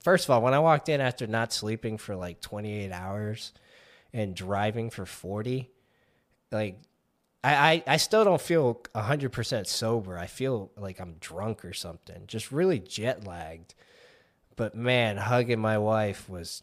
first of all, when I walked in after not sleeping for like twenty eight hours, and driving for forty, like. I, I, I still don't feel 100% sober. I feel like I'm drunk or something. Just really jet-lagged. But, man, hugging my wife was